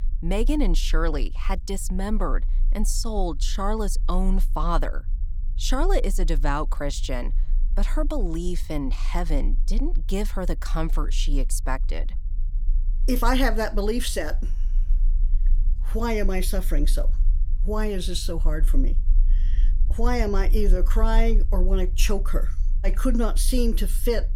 Megan and Shirley had dismembered and sold Charlotte's own father. Charlotte is a devout Christian, but her belief in heaven didn't give her the comfort she expected. If I have that belief set, why am I suffering so? Why is this so hard for me? Why am I either crying or want to choke her? I could not seem to fit